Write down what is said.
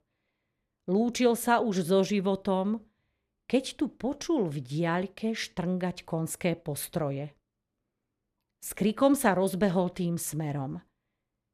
Lúčil sa už so životom, keď tu počul v diaľke štrngať konské postroje. S krikom sa rozbehol tým smerom.